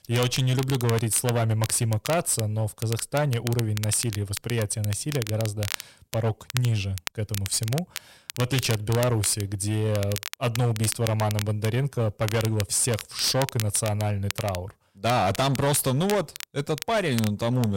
Я очень не люблю говорить словами Максима Каца, но в Казахстане уровень насилия, восприятие насилия гораздо порог ниже к этому всему в отличие от Беларуси, где одно убийство Романа Бондаренко повергло всех в шок и национальный траур. Да, а там просто, ну вот, этот парень, он там